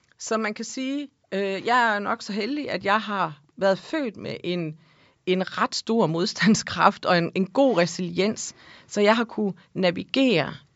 Så man kan sige, øh, jeg er nok så heldig, at jeg har været født med en, en ret stor modstandskraft og en, en god resiliens. Så jeg har kunnet navigere